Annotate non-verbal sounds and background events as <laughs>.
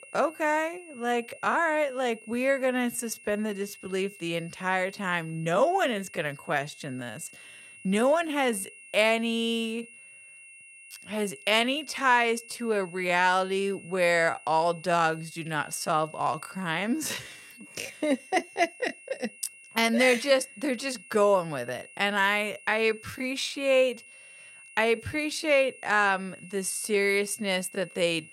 oh okay like all right like we are going to suspend the disbelief the entire time no one is going to question this no one has any has any ties to a reality where all dogs do not solve all crimes <laughs> and they're just they're just going with it and i i appreciate i appreciate um the seriousness that they